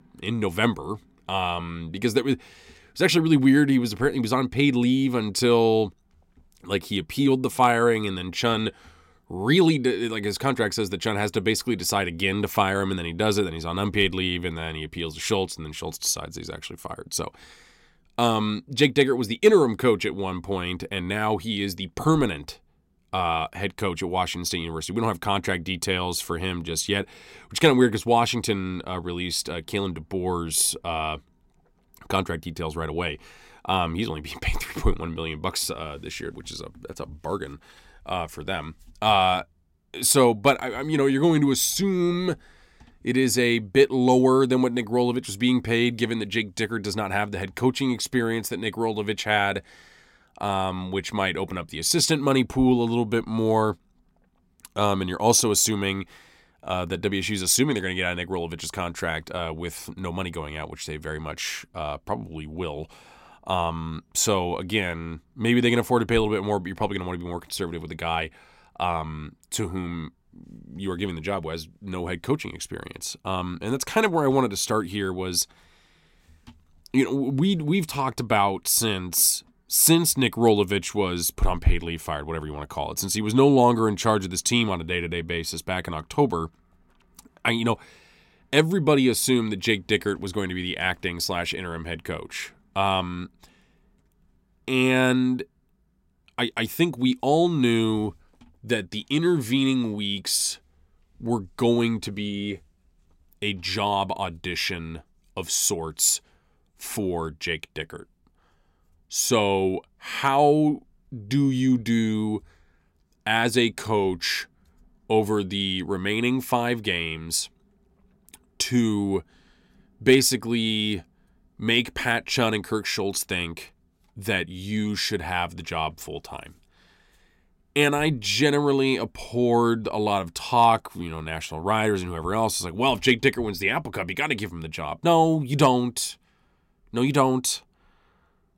in November. Um, because that was, it was actually really weird. He was apparently he was on paid leave until like he appealed the firing, and then Chun. Really, like his contract says that Chun has to basically decide again to fire him, and then he does it. Then he's on unpaid leave, and then he appeals to Schultz, and then Schultz decides he's actually fired. So, um, Jake Diggert was the interim coach at one point, and now he is the permanent uh, head coach at Washington State University. We don't have contract details for him just yet, which is kind of weird because Washington uh, released uh, Kalen DeBoer's uh, contract details right away. Um, he's only being paid 3.1 million bucks uh, this year, which is a, that's a bargain. Uh, for them. Uh, so, but I'm, you know, you're going to assume it is a bit lower than what Nick Rolovich was being paid, given that Jake Dickard does not have the head coaching experience that Nick Rolovich had, um, which might open up the assistant money pool a little bit more. Um, and you're also assuming uh, that WSU is assuming they're going to get out of Nick Rolovich's contract uh, with no money going out, which they very much uh, probably will. Um, So again, maybe they can afford to pay a little bit more, but you're probably going to want to be more conservative with a guy um, to whom you are giving the job who has no head coaching experience. Um, And that's kind of where I wanted to start. Here was, you know, we we've talked about since since Nick Rolovich was put on paid leave, fired, whatever you want to call it, since he was no longer in charge of this team on a day to day basis back in October. I, you know, everybody assumed that Jake Dickert was going to be the acting slash interim head coach um and i i think we all knew that the intervening weeks were going to be a job audition of sorts for Jake Dickert so how do you do as a coach over the remaining 5 games to basically Make Pat Chun and Kirk Schultz think that you should have the job full time. And I generally abhorred a lot of talk, you know, national riders and whoever else is like, "Well, if Jake Dicker wins the Apple Cup, you got to give him the job." No, you don't. No, you don't.